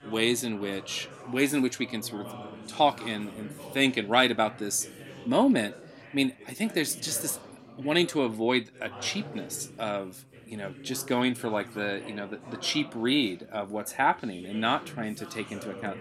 ways in which ways in which we can sort of talk and, and think and write about this moment i mean i think there's just this wanting to avoid a cheapness of you know just going for like the you know the, the cheap read of what's happening and not trying to take into